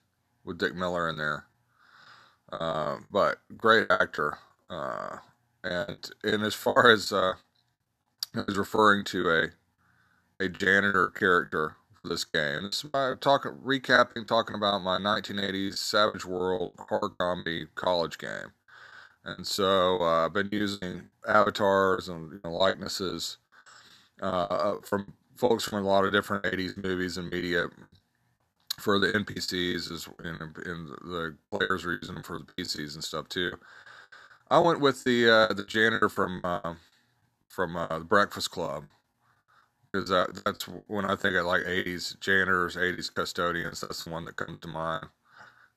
with Dick Miller in there. Uh, but great actor. Uh, and, and as far as, uh, you know, he's referring to a a janitor character for this game. This is my talking, recapping, talking about my 1980s Savage World horror comedy college game, and so uh, I've been using avatars and you know likenesses uh, from folks from a lot of different 80s movies and media for the NPCs. Is and the players are using them for the PCs and stuff too. I went with the uh, the janitor from uh, from uh, the Breakfast Club. Cause that, that's when I think of like '80s janitors, '80s custodians. That's the one that comes to mind,